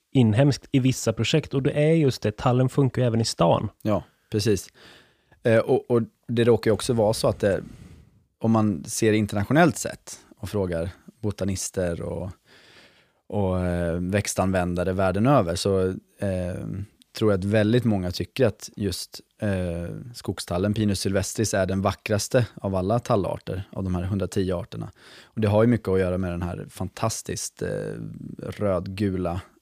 inhemskt i vissa projekt. Och det är just det, tallen funkar ju även i stan. Ja, precis. Eh, och, och det råkar ju också vara så att det, om man ser internationellt sett och frågar botanister och, och eh, växtanvändare världen över, så... Eh, tror jag att väldigt många tycker att just eh, skogstallen, Pinus sylvestris, är den vackraste av alla tallarter, av de här 110 arterna. Och Det har ju mycket att göra med den här fantastiskt eh, rödgula